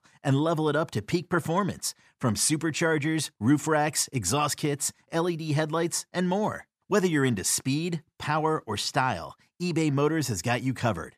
and level it up to peak performance from superchargers, roof racks, exhaust kits, LED headlights, and more. Whether you're into speed, power, or style, eBay Motors has got you covered.